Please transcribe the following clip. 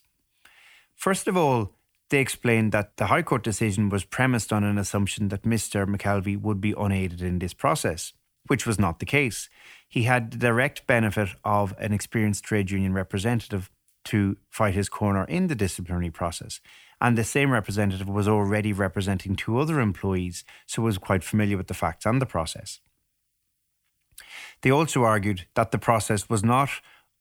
First of all, they explained that the High Court decision was premised on an assumption that Mr. McAlvey would be unaided in this process, which was not the case. He had the direct benefit of an experienced trade union representative to fight his corner in the disciplinary process. And the same representative was already representing two other employees, so was quite familiar with the facts and the process. They also argued that the process was not